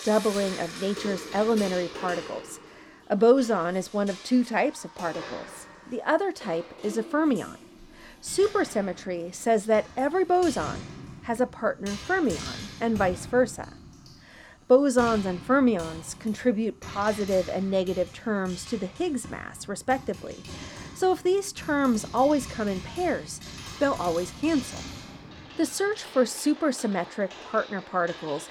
doubling of nature's elementary particles. A boson is one of two types of particles, the other type is a fermion. Supersymmetry says that every boson has a partner fermion, and vice versa. Bosons and fermions contribute positive and negative terms to the Higgs mass, respectively, so if these terms always come in pairs, they'll always cancel. The search for supersymmetric partner particles